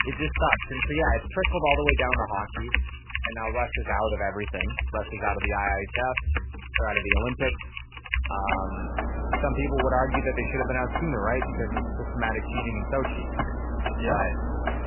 it just sucks. And so yeah, it's trickled all the way down to hockey. And now Russia's out of everything. Russia's out of the IIHF. They're out of the Olympics. Um, some people would argue that they should have been out sooner, right, because of the systematic cheating in Sochi. Yeah. But